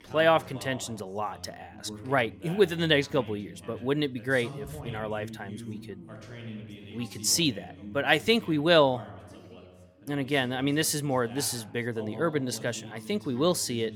playoff contention's a lot to ask, right, within the next couple of years. But wouldn't it be great if in our lifetimes we could we could see that. But I think we will and again, I mean this is more this is bigger than the urban discussion. I think we will see it.